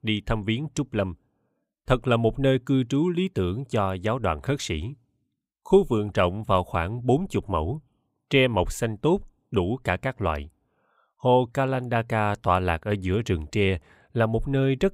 đi thăm viếng Trúc Lâm. Thật là một nơi cư trú lý tưởng cho giáo đoàn khất sĩ. Khu vườn rộng vào khoảng bốn chục mẫu, tre mọc xanh tốt, đủ cả các loại. Hồ Kalandaka tọa lạc ở giữa rừng tre là một nơi